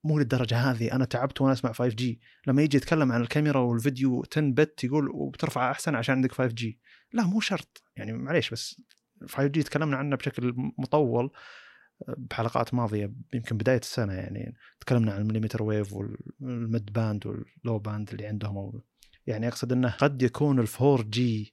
مو للدرجه هذه انا تعبت وانا اسمع 5 جي لما يجي يتكلم عن الكاميرا والفيديو 10 بت يقول وبترفع احسن عشان عندك 5 جي لا مو شرط يعني معليش بس 5 g تكلمنا عنه بشكل مطول بحلقات ماضيه يمكن بدايه السنه يعني تكلمنا عن المليمتر ويف والمد باند واللو باند اللي عندهم يعني اقصد انه قد يكون الفور جي